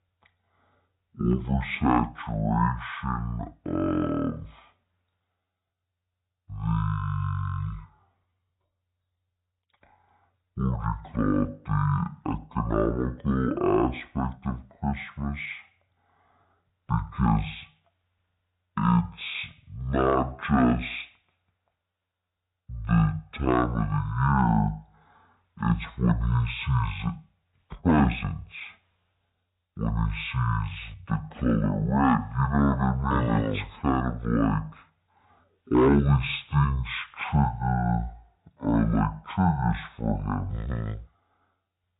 oversaturation of the what would you call it the economical aspect of Christmas because it's not just the time of the year it's when he sees presents when he sees the color red you know what i mean Uh-oh. it's kind of like all these things trigger are like triggers for him